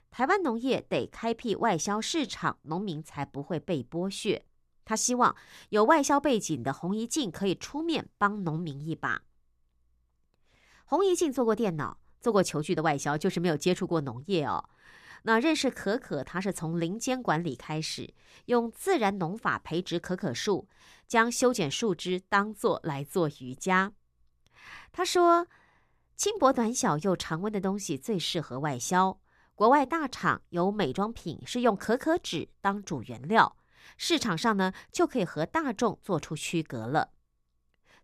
台湾农业得开辟外销市场，农民才不会被剥削。他希望有外销背景的洪一静可以出面帮农民一把。洪一静做过电脑、做过球具的外销，就是没有接触过农业哦。那认识可可，他是从林间管理开始，用自然农法培植可可树，将修剪树枝当做来做瑜伽。他说：“轻薄短小又常温的东西最适合外销。国外大厂有美妆品是用可可脂当主原料，市场上呢就可以和大众做出区隔了